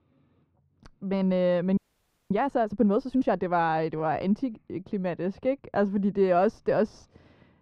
men, men ja, så, så, på en måde, så synes jeg, at det var, det var antiklimatisk, ikke? Altså, fordi det er også... Det er også